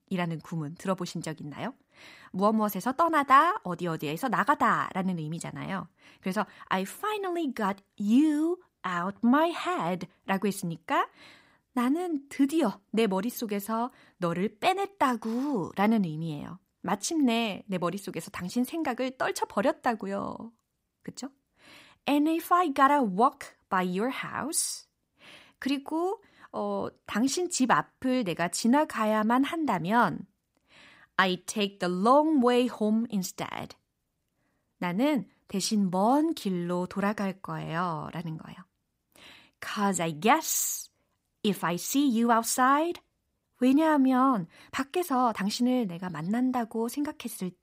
구문 들어보신 적 있나요? 무엇 무엇에서 떠나다 어디 어디에서 나가다 라는 의미잖아요. 그래서 I finally got you out my head라고 했으니까 나는 드디어 내 머릿속에서 너를 빼냈다고 라는 의미예요. 마침내 내 머릿속에서 당신 생각을 떨쳐버렸다구요. 그죠? And if I gotta walk by your house? 그리고, 어, 당신 집 앞을 내가 지나가야만 한다면, I take the long way home instead. 나는 대신 먼 길로 돌아갈 거예요. 라는 거예요. Cause I guess if I see you outside, 왜냐하면 밖에서 당신을 내가 만난다고 생각했을